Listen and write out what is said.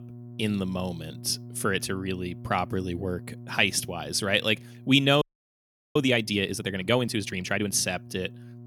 in the moment for it to really properly work, heist wise, right? Like, we know the idea is that they're going to go into his dream, try to incept it.